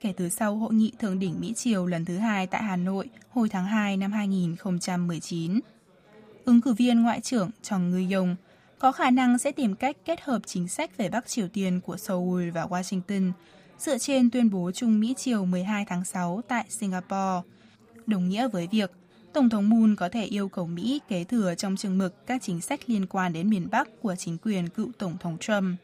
kể từ sau hội nghị thượng đỉnh Mỹ Triều lần thứ hai tại Hà Nội hồi tháng 2 năm 2019. ứng cử viên ngoại trưởng Tròn Ngư Dùng có khả năng sẽ tìm cách kết hợp chính sách về Bắc Triều Tiên của Seoul và Washington dựa trên tuyên bố chung Mỹ Triều 12 tháng 6 tại Singapore, đồng nghĩa với việc. Tổng thống Moon có thể yêu cầu Mỹ kế thừa trong trường mực các chính sách liên quan đến miền Bắc của chính quyền cựu Tổng thống Trump.